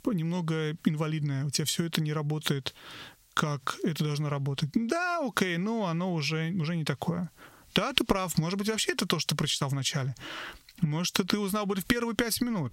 немного инвалидное, у тебя все это не работает, как это должно работать. Да, окей, но оно уже, уже не такое. Да, ты прав, может быть, вообще это то, что ты прочитал в начале. Может, это ты узнал бы в первые пять минут,